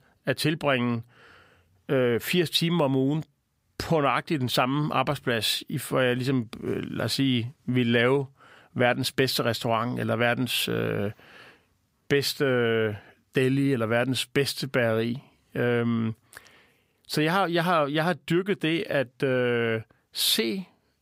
at tilbringe øh, 80 timer om ugen på nøjagtigt den samme arbejdsplads for jeg ligesom øh, lad os sige ville lave verdens bedste restaurant eller verdens øh, bedste deli eller verdens bedste bageri. Så jeg har, jeg, har, jeg har dyrket det at øh, se